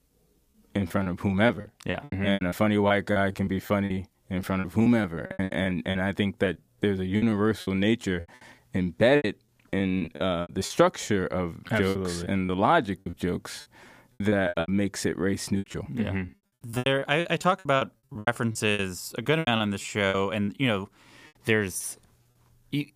in front of whomever. Yeah. Mm-hmm. And a funny white guy can be funny in front of whomever and, and and i think that there's a universal nature embedded in uh, the structure of jokes Absolutely. and the logic of jokes that uh, makes it race neutral yeah. mm-hmm. there I, I talk about references a good amount on the show and you know there's